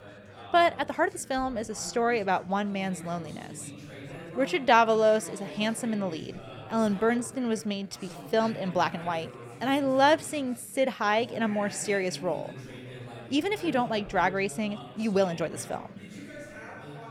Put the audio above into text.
but at the heart of this film is a story about one man's loneliness. Richard Davalos is a handsome in the lead. Ellen Bernstein was made to be filmed in black and white, and I love seeing Sid Haig in a more serious role. Even if you don't like drag racing, you will enjoy this film.